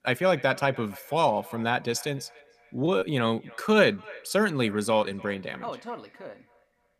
i feel like that type of fall from that distance would you know could certainly result in brain damage oh it totally could